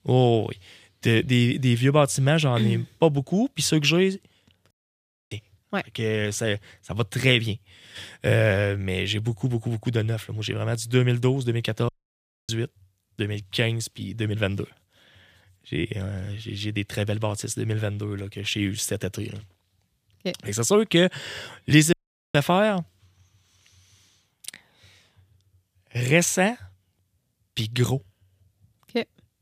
Ouais. Oh, oui. De, des, des vieux bâtiments, j'en mmh. ai pas beaucoup. Puis ceux que j'ai, maintient. Ouais. Que ça, ça va très bien. Euh, mais j'ai beaucoup, beaucoup, beaucoup de neufs. Moi, j'ai vraiment du 2012, 2014, 2018, 2015 puis 2022. J'ai, euh, j'ai, j'ai des très belles bâtisses de 2022 là, que j'ai eues cet à yeah. et C'est sûr que les immeubles préfère, récents puis gros. Yeah.